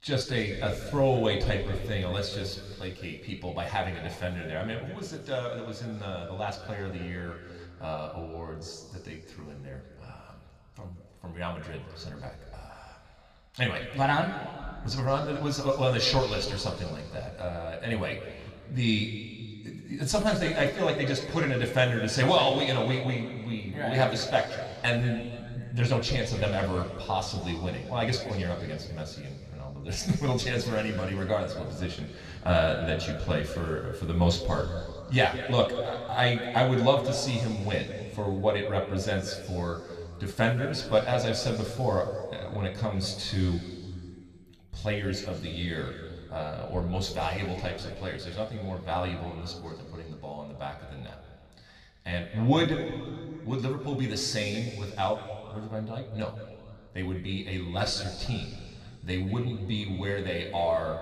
just a a throwaway type of thing. Oh, let's just placate people by having a defender there. I mean, who was it uh, that was in uh, the last Player of the Year uh, awards that they threw in there? Um, from, from Real Madrid center back. Uh, anyway, Varane. Right Was it Varane? Was it on the short list or something like that. Uh, anyway, the, the sometimes they I feel like they just put in a defender to say, well, we you know we we, we, right, we have right the right. spectrum and there's no chance of them ever possibly winning. Well, I guess when you're up against Messi and Ronaldo, there's little chance for anybody, regardless of what position uh, that you play for for the most part. Yeah, look, I I would love to see him win for what it represents for defenders, but as I've said before, when it comes to players of the year uh, or most valuable types of players, there's nothing more valuable in the sport than putting the ball on the back of the net. And would would Liverpool be the same without Roger Van Dyke? No, they would be a lesser team. They wouldn't be where they are